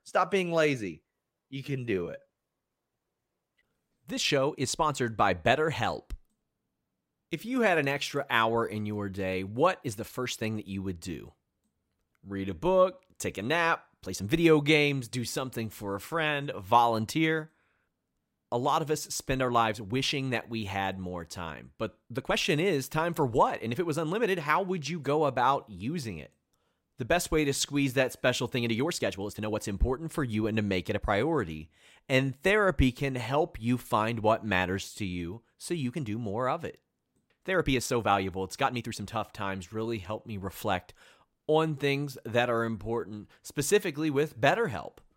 Stop being lazy. You can do it. This show is sponsored by BetterHelp. If you had an extra hour in your day, what is the first thing that you would do? Read a book, take a nap, play some video games, do something for a friend, volunteer? A lot of us spend our lives wishing that we had more time. But the question is, time for what? And if it was unlimited, how would you go about using it? The best way to squeeze that special thing into your schedule is to know what's important for you and to make it a priority. And therapy can help you find what matters to you so you can do more of it. Therapy is so valuable. It's gotten me through some tough times, really helped me reflect on things that are important, specifically with BetterHelp.